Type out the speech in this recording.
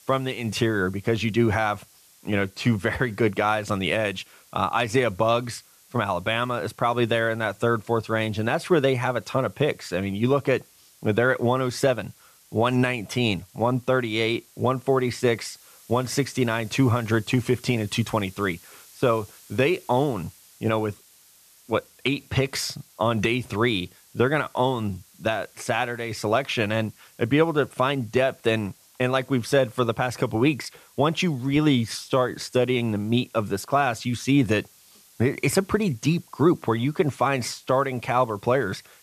from the interior because you do have you know two very good guys on the edge uh, isaiah bugs from alabama is probably there in that third fourth range and that's where they have a ton of picks i mean you look at they're at 107 119 138 146 169 200 215 and 223 so they own you know with what eight picks on day three they're going to own that saturday selection and be able to find depth and and like we've said for the past couple of weeks once you really start studying the meat of this class you see that it's a pretty deep group where you can find starting caliber players